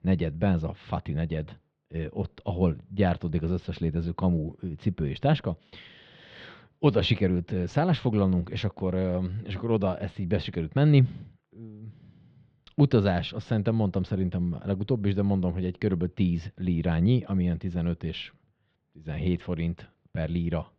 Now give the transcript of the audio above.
negyedben, ez a Fati negyed, ott, ahol gyártódik az összes létező kamú, cipő és táska. Oda sikerült szállás foglalnunk, és akkor, és akkor oda ezt így be sikerült menni. Utazás, azt szerintem mondtam szerintem legutóbb is, de mondom, hogy egy kb. 10 lirányi, amilyen 15 és 17 forint per